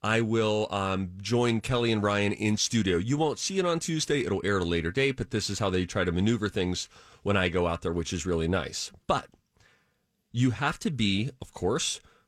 I will um, join Kelly and Ryan in studio. You won't see it on Tuesday; it'll air a later date. But this is how they try to maneuver things when I go out there, which is really nice. But you have to be, of course,